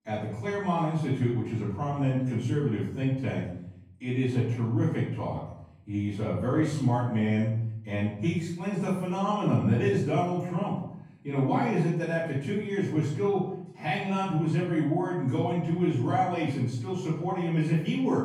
at the Claremont Institute, which is a prominent conservative think tank. It is a terrific talk. He's a very smart man, and he explains the phenomenon that is Donald Trump. You know, why is it that after two years we're still hanging on to his every word and going to his rallies and still supporting him as if he were